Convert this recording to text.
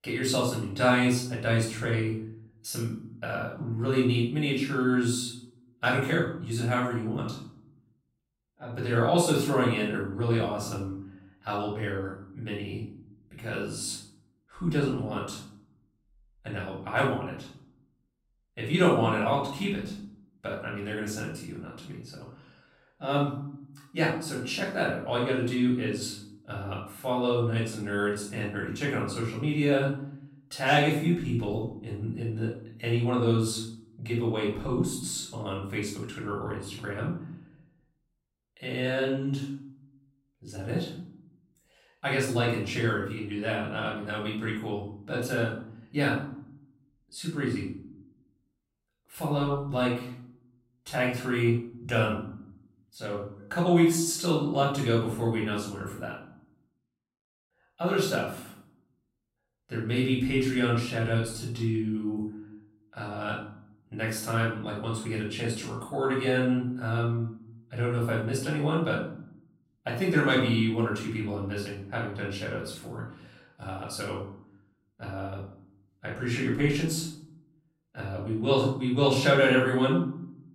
get yourself some new dice a dice tray some uh, really neat miniatures i don't care use it however you want uh, but they're also throwing in a really awesome owl bear mini because who doesn't want an album? I want it. If you don't want it, I'll keep it. But I mean, they're going to send it to you, and not to me. So, um, yeah. So check that out. All you got to do is uh, follow Knights and Nerds and Nerdy Chicken on social media, tag a few people in in the, any one of those giveaway posts on Facebook, Twitter, or Instagram, and is that it? I guess, like and share if you can do that. I mean, that would be pretty cool. But, uh, yeah, super easy. Follow, like, tag three, done. So, a couple weeks still left to go before we announce the winner for that. Other stuff. There may be Patreon shoutouts to do, uh, next time, like once we get a chance to record again. Um, I don't know if I've missed anyone, but. I think there might be one or two people I'm missing having done shoutouts for, uh, so uh, I appreciate your patience. Uh, we will we will shout out everyone.